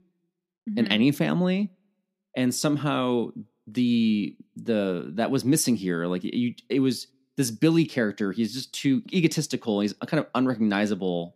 mm-hmm. in any family, and somehow. The the that was missing here, like you it was this Billy character. He's just too egotistical. He's a kind of unrecognizable,